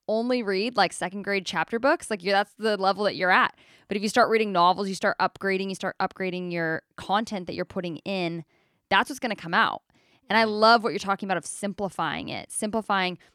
only read like second grade chapter books, like you're that's the level that you're at. But if you start reading novels, you start upgrading, you start upgrading your content that you're putting in, that's what's going to come out. And I love what you're talking about of simplifying it, simplifying,